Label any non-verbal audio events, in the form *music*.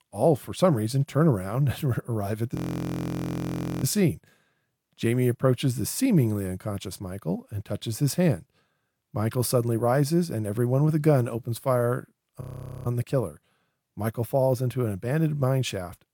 all, for some reason, turn around and *laughs* arrive at the scene. Jamie approaches the seemingly unconscious Michael and touches his hand. Michael suddenly rises, and everyone with a gun opens fire on the killer. Michael falls into an abandoned mine shaft,